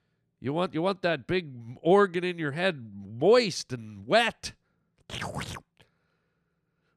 you want you want that big organ in your head moist and wet